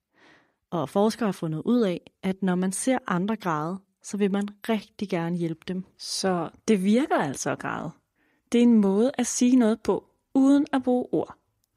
Og forskere har fundet ud af, at når man ser andre græde, så vil man rigtig gerne hjælpe dem. Så det virker altså at græde. Det er en måde at sige noget på, uden at bruge ord.